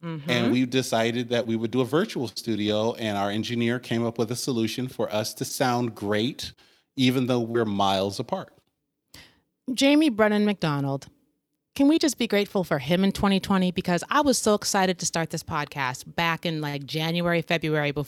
And we decided that we would do a virtual studio, and our engineer came up with a solution for us to sound great, even though we're miles apart. Jamie Brennan McDonald, can we just be grateful for him in 2020? Because I was so excited to start this podcast back in like January, February